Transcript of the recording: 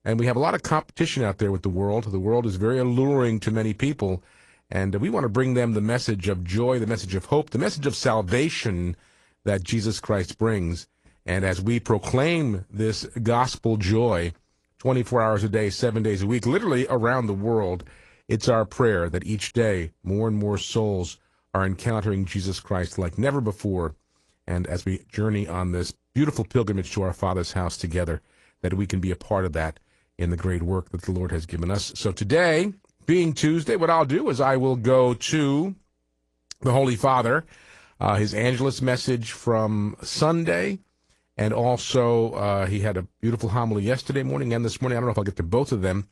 and we have a lot of competition out there with the world. The world is very alluring to many people, and we want to bring them the message of joy, the message of hope, the message of salvation that Jesus Christ brings. And as we proclaim this gospel joy 24 hours a day, seven days a week, literally around the world, it's our prayer that each day more and more souls are encountering Jesus Christ like never before. And as we journey on this beautiful pilgrimage to our Father's house together, that we can be a part of that in the great work that the Lord has given us. So, today, being Tuesday, what I'll do is I will go to the Holy Father, uh, his angelist message from Sunday. And also, uh, he had a beautiful homily yesterday morning and this morning. I don't know if I'll get to both of them.